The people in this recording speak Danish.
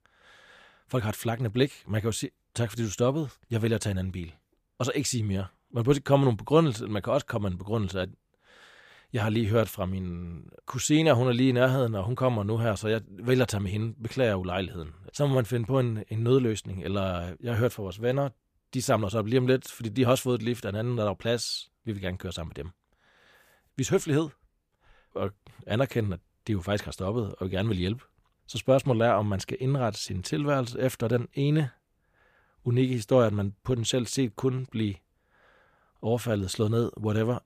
folk har et flakkende blik. Man kan jo sige, tak fordi du stoppede, jeg vælger at tage en anden bil. Og så ikke sige mere. Man kan nogle man kan også komme med en begrundelse, at jeg har lige hørt fra min kusine, hun er lige i nærheden, og hun kommer nu her, så jeg vælger at tage med hende, beklager ulejligheden. Så må man finde på en, en nødløsning, eller jeg har hørt fra vores venner, de samler os op lige om lidt, fordi de har også fået et lift af en anden, der, der er plads. Vi vil gerne køre sammen med dem. Hvis høflighed og anerkende, at det jo faktisk har stoppet og vi gerne vil hjælpe, så spørgsmålet er, om man skal indrette sin tilværelse efter den ene unikke historie, at man potentielt set kun blive overfaldet, slået ned, whatever.